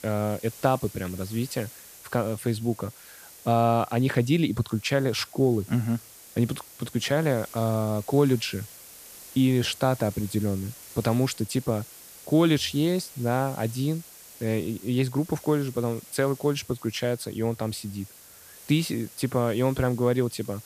этапы прям развития Фейсбука. Они ходили и подключали школы. Uh-huh. Они подключали, подключали колледжи и штаты определенные. Потому что, типа, колледж есть, да, один, есть группа в колледже, потом целый колледж подключается, и он там сидит. Ты типа, и он прям говорил: типа,